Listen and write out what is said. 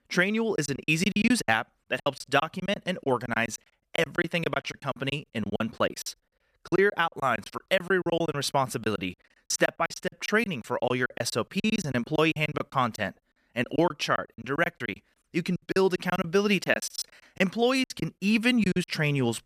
Trainual is an easy to use app that helps document and organize everything about your company in one place. Clear outlines for every role and responsibility. Step by step training for all your SOPs and employee handbook content, an org chart and directory. You can build accountability tests. Employees can even use TrainUle's